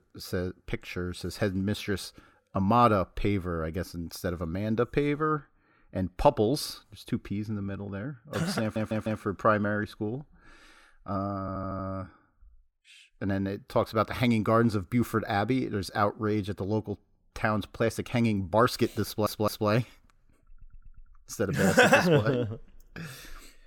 says sa- picture says head and mistress amada paver i guess instead of amanda paver and Pupples, there's two p's in the middle there of sanford primary school uh and then it talks about the hanging gardens of beaufort abbey there's outrage at the local town's plastic hanging basket display instead of basket display